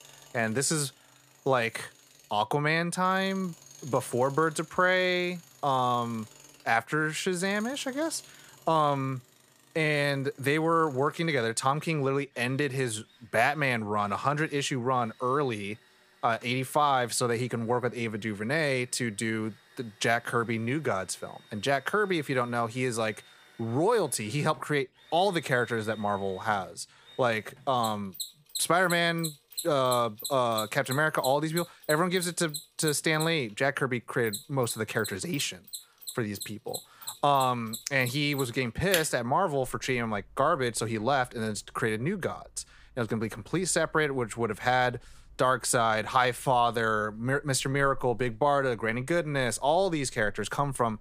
and this is like aquaman time before birds of prey um after shazam ish i guess um and they were working together. Tom King literally ended his Batman run, hundred issue run, early uh, 85, so that he can work with Ava DuVernay to do the Jack Kirby New Gods film. And Jack Kirby, if you don't know, he is like royalty. He helped create all the characters that Marvel has like um, Spider Man, uh, uh, Captain America, all these people. Everyone gives it to, to Stan Lee. Jack Kirby created most of the characterization. For these people, Um, and he was getting pissed at Marvel for treating him like garbage, so he left and then created New Gods. And it was going to be completely separate, which would have had Dark Side, High Father, Mister Mir- Miracle, Big Barda, Granny Goodness, all these characters come from